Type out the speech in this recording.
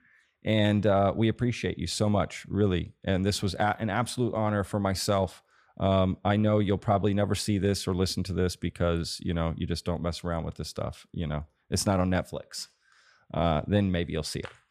and uh we appreciate you so much really and this was an absolute honor for myself um i know you'll probably never see this or listen to this because you know you just don't mess around with this stuff you know it's not on Netflix. Uh, then maybe you'll see it.